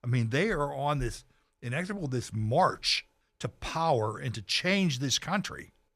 I mean, they are on this. Inexorable, this march to power and to change this country,